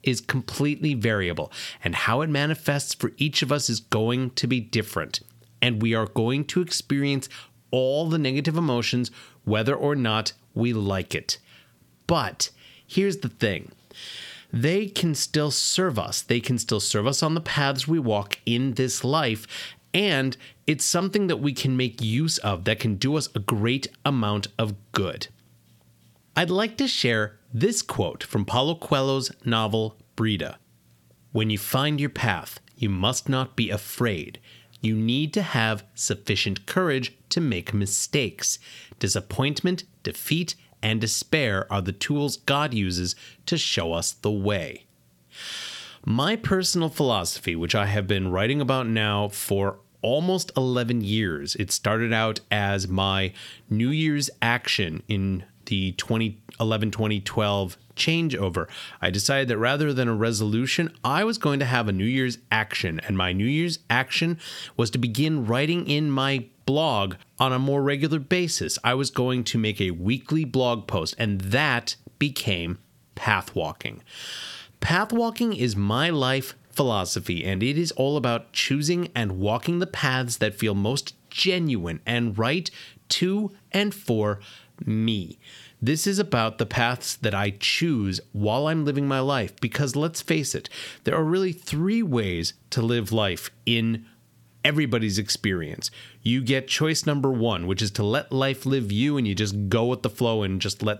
is completely variable. And how it manifests for each of us is going to be different. And we are going to experience all the negative emotions whether or not we like it. But here's the thing. They can still serve us. They can still serve us on the paths we walk in this life and it's something that we can make use of that can do us a great amount of good. I'd like to share this quote from Paulo Coelho's novel Brida. When you find your path, you must not be afraid. You need to have sufficient courage to make mistakes disappointment defeat and despair are the tools god uses to show us the way my personal philosophy which i have been writing about now for almost 11 years it started out as my new year's action in the 2011-2012 changeover i decided that rather than a resolution i was going to have a new year's action and my new year's action was to begin writing in my Blog on a more regular basis. I was going to make a weekly blog post, and that became pathwalking. Pathwalking is my life philosophy, and it is all about choosing and walking the paths that feel most genuine and right to and for me. This is about the paths that I choose while I'm living my life, because let's face it, there are really three ways to live life in everybody's experience. You get choice number one, which is to let life live you, and you just go with the flow and just let